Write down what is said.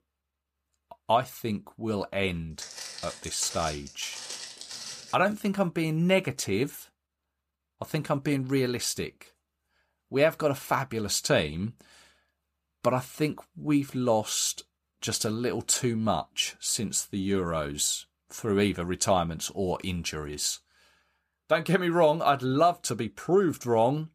I think we'll end at this stage. I don't think I'm being negative. I think I'm being realistic. We have got a fabulous team, but I think we've lost just a little too much since the Euros through either retirements or injuries. Don't get me wrong, I'd love to be proved wrong,